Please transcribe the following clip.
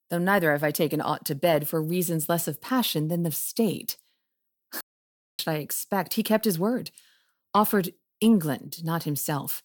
though neither have I taken aught to bed for reasons less of passion than the state. should I expect? He kept his word, offered England, not himself,